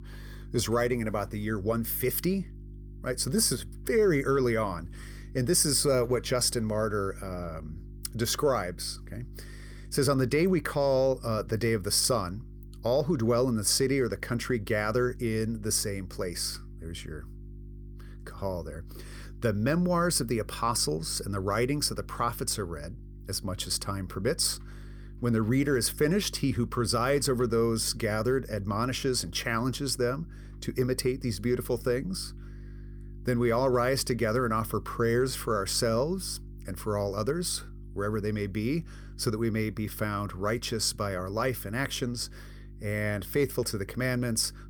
is writing in about the year 150, right? So this is very early on, and this is uh, what Justin Martyr um, describes. Okay, he says on the day we call uh, the day of the sun, all who dwell in the city or the country gather in the same place. There's your call there. The memoirs of the apostles and the writings of the prophets are read as much as time permits. When the reader is finished, he who presides over those gathered admonishes and challenges them to imitate these beautiful things. Then we all rise together and offer prayers for ourselves and for all others, wherever they may be, so that we may be found righteous by our life and actions and faithful to the commandments,